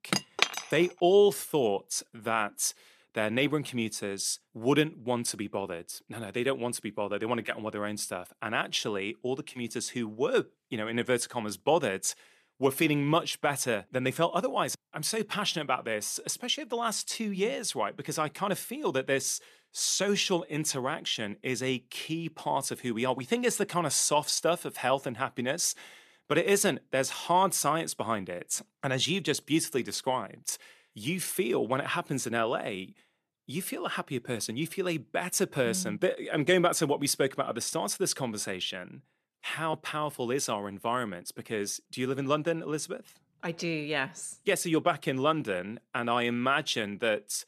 They all thought that their neighboring commuters wouldn't want to be bothered. No, no, they don't want to be bothered. They want to get on with their own stuff. And actually, all the commuters who were, you know, in inverted commas, bothered were feeling much better than they felt otherwise i'm so passionate about this especially over the last two years right because i kind of feel that this social interaction is a key part of who we are we think it's the kind of soft stuff of health and happiness but it isn't there's hard science behind it and as you've just beautifully described you feel when it happens in la you feel a happier person you feel a better person i'm mm. going back to what we spoke about at the start of this conversation how powerful is our environment? Because do you live in London, Elizabeth? I do, yes. Yeah, so you're back in London, and I imagine that